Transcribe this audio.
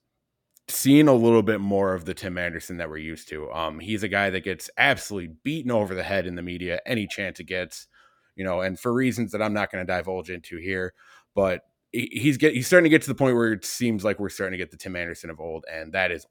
Seeing a little bit more of the Tim Anderson that we're used to. Um he's a guy that gets absolutely beaten over the head in the media any chance it gets, you know, and for reasons that I'm not gonna divulge into here, but He's get he's starting to get to the point where it seems like we're starting to get the Tim Anderson of old, and that is